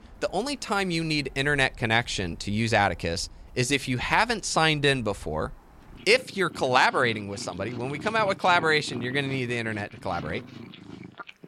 The only time you need internet connection to use Atticus is if you haven't signed in before. If you're collaborating with somebody, when we come out with collaboration, you're gonna need the internet to collaborate.